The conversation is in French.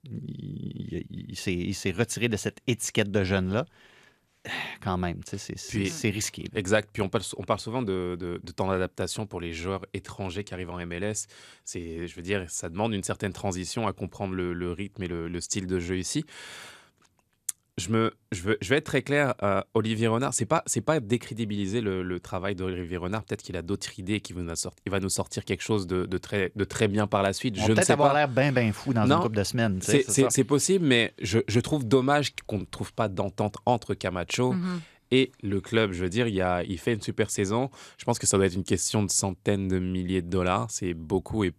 il, il, s'est, il s'est retiré de cette étiquette de jeune-là. Quand même, tu sais, c'est, c'est, puis, c'est risqué. Exact. Puis on parle, on parle souvent de, de, de temps d'adaptation pour les joueurs étrangers qui arrivent en MLS. C'est, Je veux dire, ça demande une certaine transition à comprendre le, le rythme et le, le style de jeu ici. Je, je vais veux, je veux être très clair, euh, Olivier Renard, c'est pas, c'est pas décrédibiliser le, le travail d'Olivier Renard. Peut-être qu'il a d'autres idées et qu'il va nous sortir quelque chose de, de, très, de très bien par la suite. On peut je peut-être ne peut avoir pas. l'air bien ben fou dans un couple de semaines. Tu c'est, sais, c'est, c'est, ça. c'est possible, mais je, je trouve dommage qu'on ne trouve pas d'entente entre Camacho. Mm-hmm. Et le club, je veux dire, il, a, il fait une super saison. Je pense que ça doit être une question de centaines de milliers de dollars. C'est beaucoup et